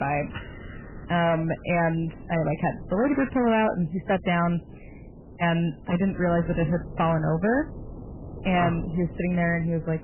by um and i like had the ladybird pillow out and he sat down and i didn't realize that it had fallen over and oh. he was sitting there and he was